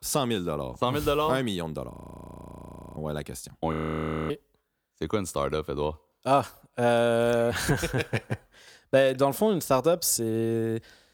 000 100 000 Un million de dollars. question, ouais la question. On C'est quoi une start-up, Edouard ah, euh... ben, Dans le fond, une start-up, c'est...